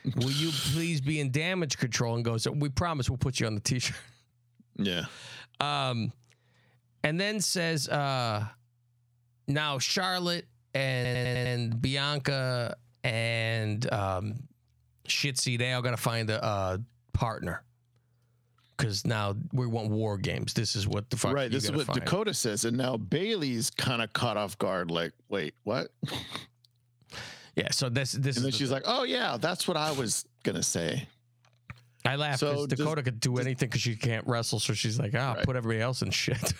Will you please be in Damage Control? And goes, "We promise, we'll put you on the T-shirt." Yeah. Um, and then says, uh now Charlotte and Bianca and um Shitsi, they all gotta find a uh partner. Cause now we want war games. This is what the fuck. Right. This is what Dakota her. says. And now Bailey's kind of caught off guard, like, wait, what? yeah, so this this and is And then the she's thing. like, Oh yeah, that's what I was gonna say. I laugh because so Dakota does, could do anything because she can't wrestle, so she's like, ah, oh, right. put everybody else in shit.